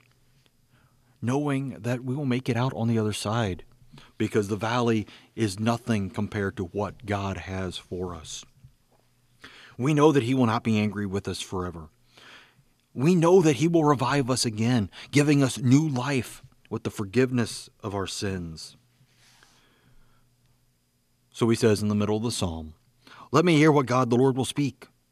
knowing that we will make it out on the other side. Because the valley is nothing compared to what God has for us. We know that He will not be angry with us forever. We know that He will revive us again, giving us new life with the forgiveness of our sins. So He says in the middle of the psalm, Let me hear what God the Lord will speak,